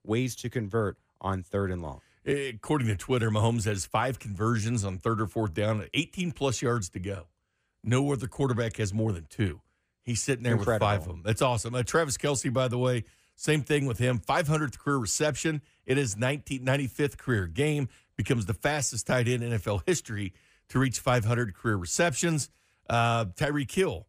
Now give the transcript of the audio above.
ways to convert on third and long. According to Twitter, Mahomes has five conversions on third or fourth down, eighteen plus yards to go. No other quarterback has more than two. He's sitting there Incredible. with five of them. That's awesome. Uh, Travis Kelsey, by the way. Same thing with him, 500th career reception. It is 1995th career game becomes the fastest tied in NFL history to reach 500 career receptions. Uh, Tyree Kill,